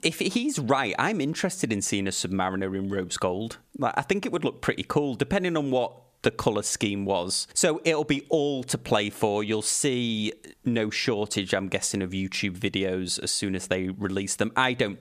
if he's right, I'm interested in seeing a submariner in robes gold. Like, I think it would look pretty cool, depending on what the colour scheme was. So it'll be all to play for. You'll see no shortage. I'm guessing of YouTube videos as soon as they release them. I don't